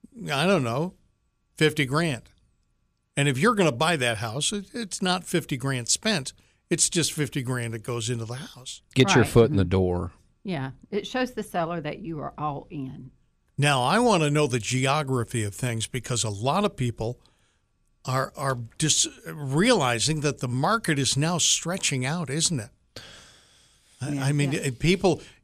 i don't know 50 grand and if you're going to buy that house it's not 50 grand spent it's just 50 grand that goes into the house get right. your foot mm-hmm. in the door yeah it shows the seller that you are all in now i want to know the geography of things because a lot of people are, are just realizing that the market is now stretching out isn't it yeah, i mean yeah. people